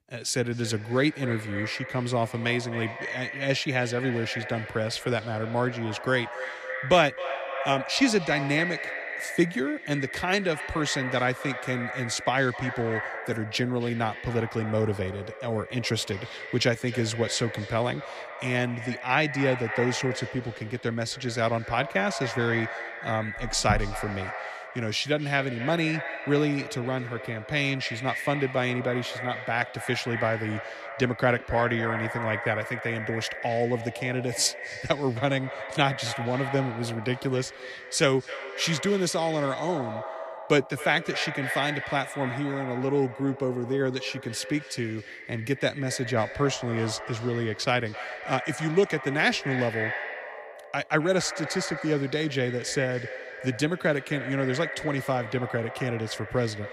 said it is a great interview she comes off amazingly as she has everywhere she's done press for that matter margie is great but um, she's a dynamic Figure and the kind of person that I think can inspire people that are generally not politically motivated or interested, which I think is what's so compelling. And the idea that those sorts of people can get their messages out on podcasts is very um, exciting for me. You know, she doesn't have any money really to run her campaign. She's not funded by anybody. She's not backed officially by the Democratic Party or anything like that. I think they endorsed all of the candidates that were running, not just one of them. It was ridiculous. So she's doing this all on her own. But the fact that she can find a platform here and a little group over there that she can speak to and get that message out personally is is really exciting. Uh, if you look at the national level. I, I read a statistic the other day, Jay, that said the Democratic candidate. You know, there's like 25 Democratic candidates for president.